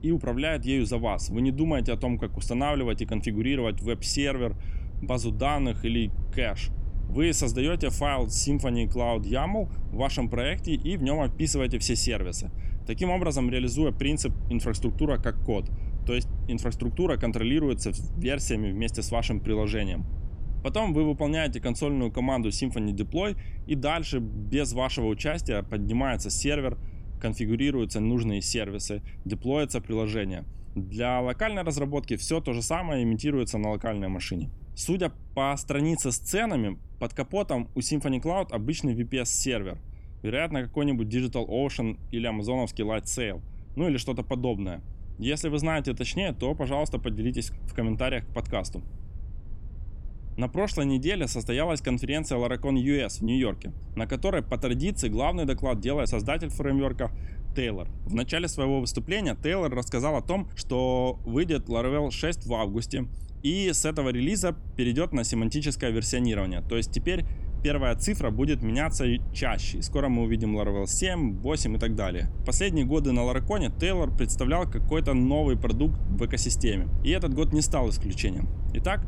и управляет ею за вас. Вы не думаете о том, как устанавливать и конфигурировать веб-сервер, базу данных или кэш. Вы создаете файл Symfony Cloud YAML в вашем проекте и в нем описываете все сервисы. Таким образом, реализуя принцип инфраструктура как код. То есть инфраструктура контролируется версиями вместе с вашим приложением. Потом вы выполняете консольную команду Symfony Deploy и дальше без вашего участия поднимается сервер, конфигурируются нужные сервисы, деплоится приложение. Для локальной разработки все то же самое имитируется на локальной машине. Судя по странице с ценами, под капотом у Symfony Cloud обычный VPS сервер. Вероятно, какой-нибудь Digital Ocean или амазоновский Light Sale, ну или что-то подобное. Если вы знаете точнее, то, пожалуйста, поделитесь в комментариях к подкасту. На прошлой неделе состоялась конференция Laracon US в Нью-Йорке, на которой по традиции главный доклад делает создатель фреймворка Тейлор. В начале своего выступления Тейлор рассказал о том, что выйдет Laravel 6 в августе и с этого релиза перейдет на семантическое версионирование. То есть теперь Первая цифра будет меняться чаще, скоро мы увидим Laravel 7, 8 и так далее. В последние годы на Лараконе Тейлор представлял какой-то новый продукт в экосистеме. И этот год не стал исключением. Итак,